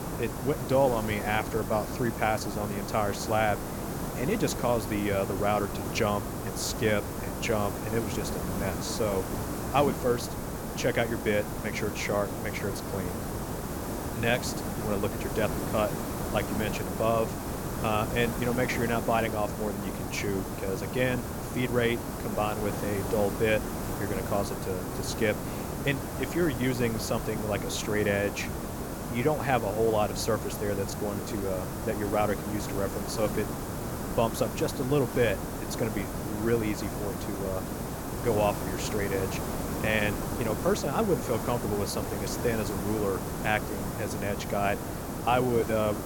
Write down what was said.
it went dull on me after about three passes on the entire slab. And it just caused the uh, the router to jump and skip and jump, and it was just a mess. So, I would first check out your bit, make sure it's sharp, make sure it's clean. Next, you want to look at your depth of cut, like you mentioned above, uh, and you know make sure you are not biting off more than you can chew. Because again, feed rate combined with a dull bit, you are going to cause it to to skip. And if you are using something like a straight edge, you don't have a whole lot of surface there that's going to uh, that your router can use to reference. So if it bumps up just a little bit it's going to be really easy for it to uh, go off of your straight edge and you know personally i wouldn't feel comfortable with something as thin as a ruler acting as an edge guide i mm-hmm. would uh,